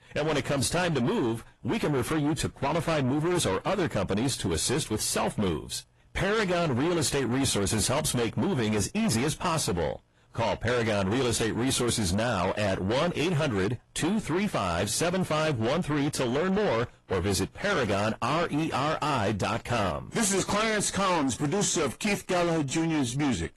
And when it comes time to move, we can refer you to qualified movers or other companies to assist with self-moves. Paragon Real Estate Resources helps make moving as easy as possible. Call Paragon Real Estate Resources now at 1-800-235-7513 to learn more or visit paragonreri.com. This is Clarence Collins, producer of Keith Gallagher Jr.'s music